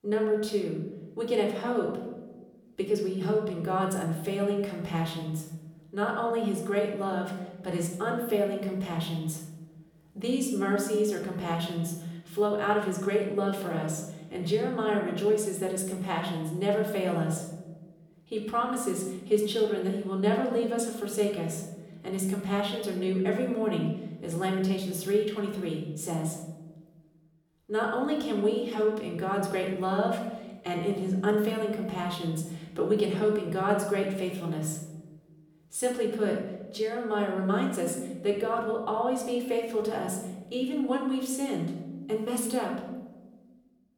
Number two, we can have hope because we hope in God's unfailing compassions. Not only His great love, but His unfailing compassions. These mercies or compassions flow out of his great love for us, and Jeremiah rejoices that his compassions never fail us. He promises his children that he will never leave us or forsake us, and his compassions are new every morning, as Lamentations 3:23 says. Not only can we hope in God's great love and in his unfailing compassions, but we can hope in God's great faithfulness. Simply put, Jeremiah reminds us that God will always be faithful to us, even when we've sinned and messed up.